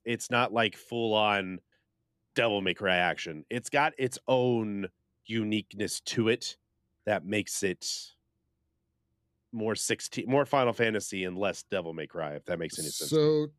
it's not like full on Devil May Cry action. It's got its own uniqueness to it that makes it more sixteen, more Final Fantasy, and less Devil May Cry. If that makes any sense. So to,